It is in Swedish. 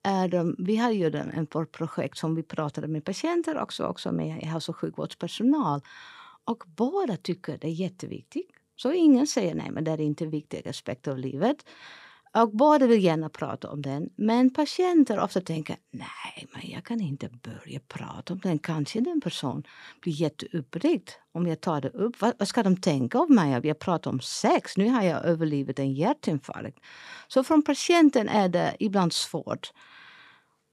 är de... Vi hade ett projekt som vi pratade med patienter också, också med hälso och sjukvårdspersonal. Och båda tycker det är jätteviktigt. Så ingen säger nej, men det är inte en viktig av livet. Och både vill gärna prata om den, men patienter ofta tänker nej, men Jag kan inte börja prata om den. Kanske den person blir jätteupprikt. Om jag tar det upp. Vad ska de tänka om mig? Jag pratar om sex. Nu har jag överlevt en hjärtinfarkt. Från patienten är det ibland svårt.